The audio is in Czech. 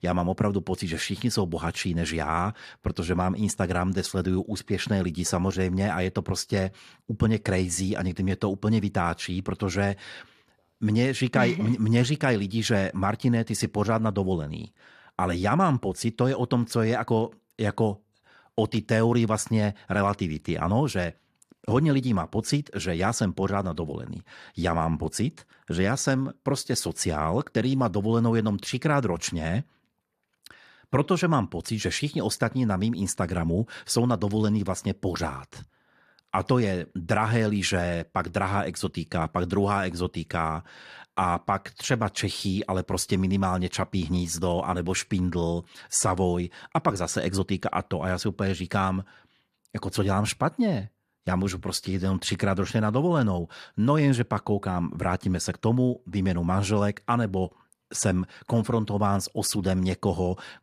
já mám opravdu pocit, že všichni jsou bohatší než já, protože mám Instagram, kde sleduju úspěšné lidi samozřejmě a je to prostě úplně crazy a někdy mě to úplně vytáčí, protože mě říkají mm -hmm. říkaj lidi, že Martiné, ty si pořád na dovolený. Ale já mám pocit, to je o tom, co je jako, jako o ty teorii vlastně relativity, ano, že... Hodně lidí má pocit, že já jsem pořád na dovolený. Já mám pocit, že já jsem prostě sociál, který má dovolenou jenom třikrát ročně, protože mám pocit, že všichni ostatní na mým Instagramu jsou na dovolený vlastně pořád. A to je drahé liže, pak drahá exotika, pak druhá exotika a pak třeba Čechy, ale prostě minimálně čapí hnízdo anebo špindl, savoj a pak zase exotika a to. A já si úplně říkám, jako co dělám špatně? Já můžu prostě jít jenom třikrát ročně na dovolenou. No jenže pak koukám, vrátíme se k tomu, výměnu manželek, anebo jsem konfrontován s osudem někoho,